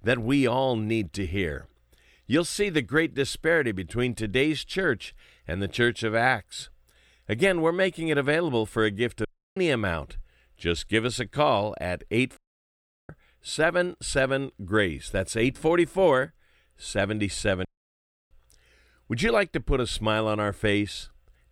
that we all need to hear. You'll see the great disparity between today's church and the Church of Acts. Again, we're making it available for a gift of any amount. Just give us a call at eight seven seven Grace. That's 844 eight forty four seventy seven Would you like to put a smile on our face?